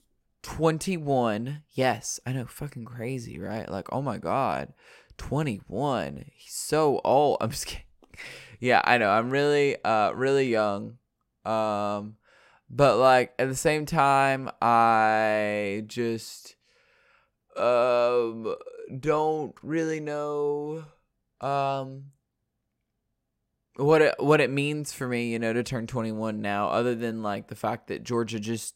twenty-one. Yes, I know, fucking crazy, right? Like, oh my god, twenty-one, he's so old. I'm just kidding. Yeah, I know. I'm really, uh, really young. Um but like at the same time, I just um don't really know um what it, what it means for me you know to turn 21 now other than like the fact that Georgia just